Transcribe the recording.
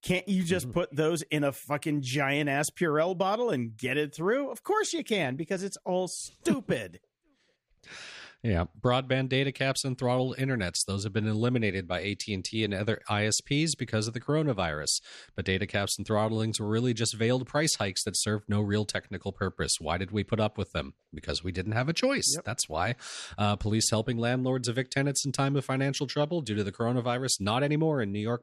Can't you just put those in a fucking giant ass Purell bottle and get it through? Of course you can, because it's all stupid. Yeah, broadband data caps and throttled internets; those have been eliminated by AT and T and other ISPs because of the coronavirus. But data caps and throttlings were really just veiled price hikes that served no real technical purpose. Why did we put up with them? Because we didn't have a choice. Yep. That's why. Uh, police helping landlords evict tenants in time of financial trouble due to the coronavirus. Not anymore in New